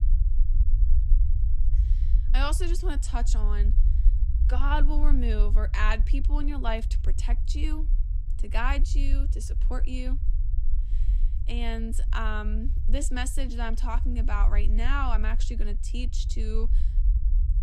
i also just want to touch on god will remove or add people in your life to protect you to guide you to support you and um, this message that i'm talking about right now i'm actually going to teach to